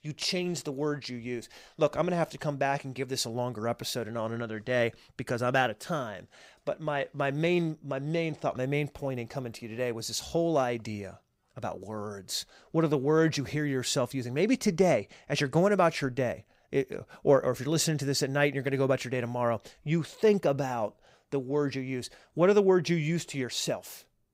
you change the words you use. Look, I'm going to have to come back and give this a longer episode and on another day because I'm out of time. But my, my main, my main thought, my main point in coming to you today was this whole idea. About words. What are the words you hear yourself using? Maybe today, as you're going about your day, it, or, or if you're listening to this at night and you're going to go about your day tomorrow, you think about the words you use. What are the words you use to yourself?